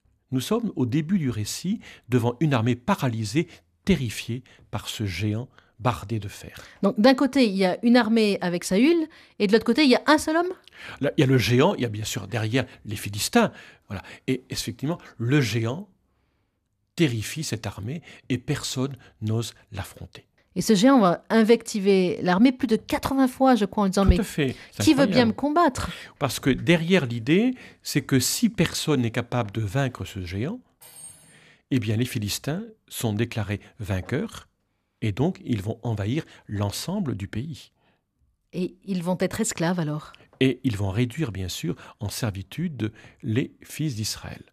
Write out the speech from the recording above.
Nous sommes au début du récit devant une armée paralysée, terrifiée par ce géant bardé de fer. Donc d'un côté il y a une armée avec Saül et de l'autre côté il y a un seul homme. Là, il y a le géant. Il y a bien sûr derrière les Philistins. Voilà. Et effectivement, le géant terrifie cette armée et personne n'ose l'affronter. Et ce géant va invectiver l'armée plus de 80 fois, je crois, en disant, Tout mais fait. qui incroyable. veut bien me combattre Parce que derrière l'idée, c'est que si personne n'est capable de vaincre ce géant, eh bien les Philistins sont déclarés vainqueurs, et donc ils vont envahir l'ensemble du pays. Et ils vont être esclaves alors. Et ils vont réduire, bien sûr, en servitude les fils d'Israël.